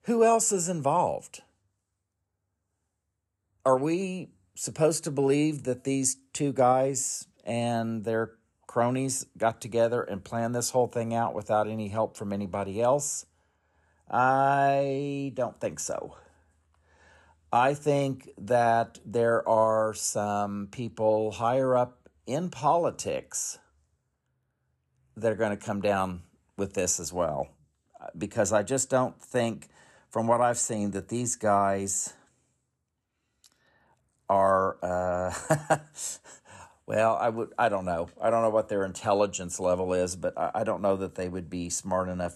Who else is involved? Are we supposed to believe that these two guys and their cronies got together and planned this whole thing out without any help from anybody else? I don't think so. I think that there are some people higher up in politics that are going to come down with this as well, because I just don't think. From what I've seen, that these guys are uh, well, I would I don't know I don't know what their intelligence level is, but I, I don't know that they would be smart enough